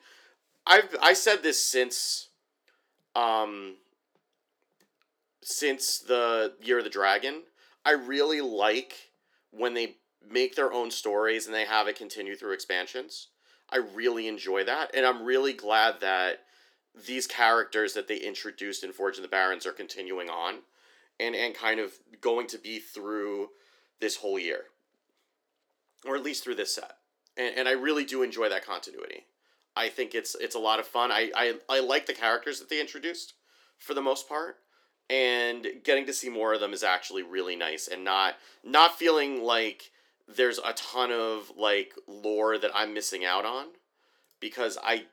I've I said this since um, since the year of the dragon I really like when they make their own stories and they have it continue through expansions I really enjoy that and I'm really glad that these characters that they introduced in Forge and the Barons are continuing on and, and kind of going to be through this whole year or at least through this set. And, and I really do enjoy that continuity. I think it's it's a lot of fun. I, I, I like the characters that they introduced for the most part. And getting to see more of them is actually really nice. And not not feeling like there's a ton of like lore that I'm missing out on because I